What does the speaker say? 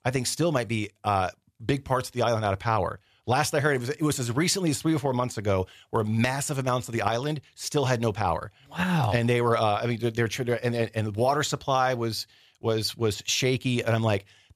I think, still might be uh, big parts of the island out of power. Last I heard, it was, it was as recently as three or four months ago, where massive amounts of the island still had no power. Wow! And they were—I uh, mean, their they're, and, and water supply was was was shaky. And I'm like,